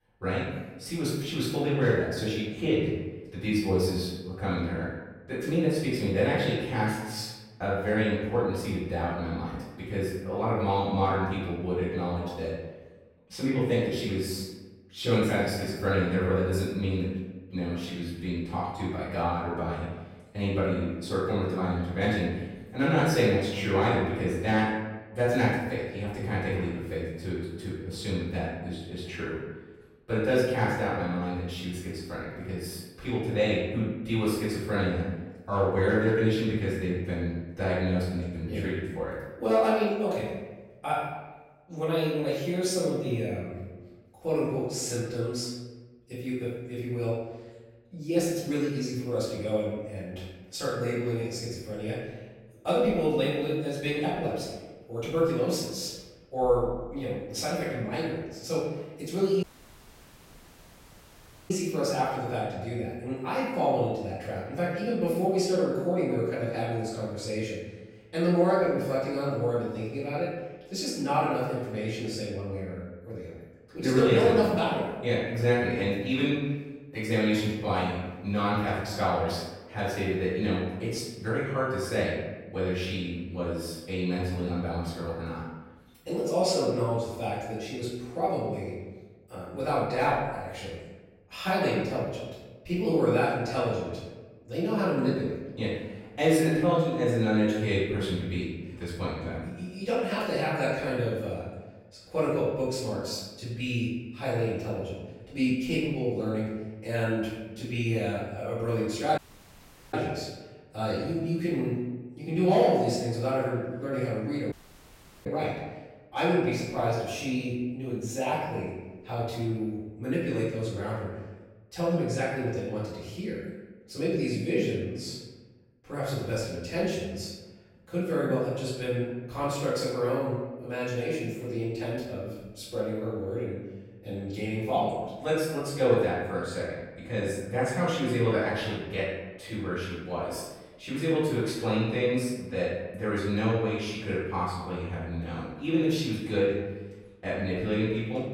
right? She was. She was fully aware of that. So she hid that these voices were coming to her. That to me, that speaks to me. That actually casts a very important seed of doubt in my mind because a lot of mo- modern people would acknowledge that some people think that she was showing signs of schizophrenia, and therefore that doesn't mean that you know, she was being talked to by God or by anybody sort of form of divine intervention. And I'm not saying that's true either because that. That's an act of faith. You have to kind of take a leap of faith to to assume that that is, is true, but it does cast out in my mind that she was schizophrenic because people today who deal with schizophrenia are aware of their condition because they've been diagnosed and they've been yeah. treated for it. Well, I mean, okay, I, when I when I hear some of the um, quote unquote symptoms, if you if if you will, yes, it's really easy for us to go and and start labeling it as schizophrenia. Other people have labeled it as being epilepsy. Or tuberculosis or you know, the side effect of migraines. So it's really easy for us after the fact to do that. And I've fallen into that trap. In fact, even before we started recording, we were kind of having this conversation. And the more I've been reflecting on, the more I've been thinking about it, there's just not enough information to say one way or, or the other. We there just really don't know a, enough about her. Yeah, exactly. And even examinations by non-Catholic scholars have stated that, you know, it's very hard to say whether she was a mentally unbalanced girl or not. And let's also acknowledge the fact that she was probably, uh, without doubt, actually highly intelligent. People who are that intelligent, they know how to manipulate. Yeah, as intelligent as an uneducated person could be at this point in time. You don't have to have that kind of uh, "quote-unquote" book smarts to be highly intelligent, to be capable of learning, and to be a, a brilliant strategist. Uh, you you can you can do all of these things without ever learning how to read or write. I wouldn't be surprised if she knew exactly how to manipulate those around her, tell them exactly what they wanted to hear. So maybe these visions, perhaps with the best of intentions, could very well have just been constructs of her own imagination for the intent of spreading her word and and gaining followers. Let's let's go with that for a second because that's how she was able to actually get to where she was. She was able to explain things that there was no way she could have possibly have known. Even if she was good at manipulating people,